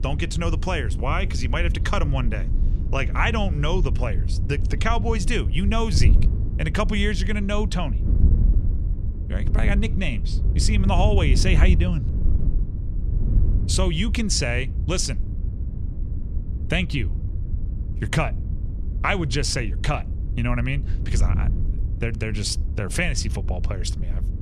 Don't get to know the players. Why? Because you might have to cut them one day. Like I don't know the players. The the Cowboys do. You know Zeke. In a couple years, you're gonna know Tony. Like, you probably got nicknames. You see him in the hallway. You say, "How you doing?" So you can say, "Listen, thank you. You're cut." I would just say, "You're cut." You know what I mean? Because I, I they're they're just they're fantasy football players to me. I've